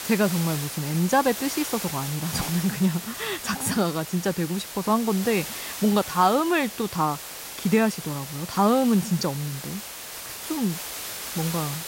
제가 정말 무슨 엔잡의 뜻이 있어서가 아니라, 저는 그냥, 작사가가 진짜 되고 싶어서 한 건데, 뭔가 다음을 또다 기대하시더라고요. 다음은 진짜 없는데. 그래서 좀, 뭔가,